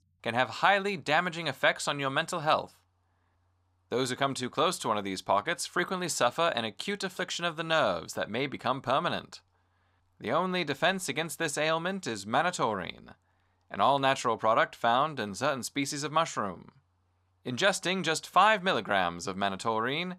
can have highly damaging effects on your mental health those who come too close to one of these pockets frequently suffer an acute affliction of the nerves that may become permanent the only defense against this ailment is manatorine an all natural product found in certain species of mushroom ingesting just five milligrams of manitorine